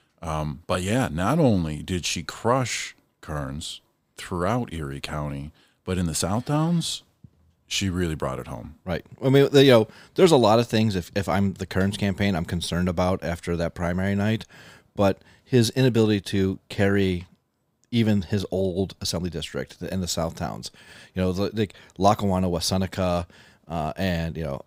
but yeah, not only did she crush Kearns throughout Erie County, but in the South Downs. She really brought it home. Right. I mean, you know, there's a lot of things, if, if I'm the Kearns campaign, I'm concerned about after that primary night, but his inability to carry even his old assembly district in the South Towns, you know, like Lackawanna, West Seneca, uh, and, you know,